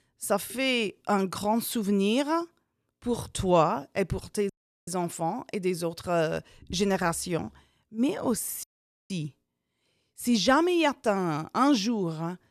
Ça fait un grand souvenir pour toi et pour tes enfants et des autres euh, générations. Mais aussi, si jamais il y a un jour...